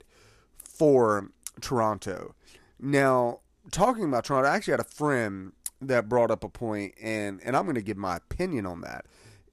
for Toronto. Now talking about Toronto, I actually had a friend that brought up a point and and I'm gonna give my opinion on that.